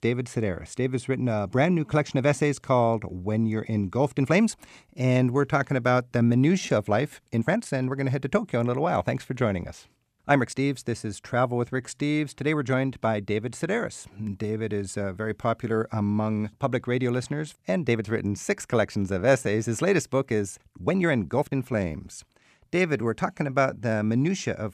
David Sedaris. David's written a brand new collection of essays called When You're Engulfed in Flames. And we're talking about the minutiae of life in France. And we're going to head to Tokyo in a little while. Thanks for joining us. I'm Rick Steves. This is Travel with Rick Steves. Today we're joined by David Sedaris. David is uh, very popular among public radio listeners. And David's written six collections of essays. His latest book is When You're Engulfed in Flames. David, We're talking about the minutiae of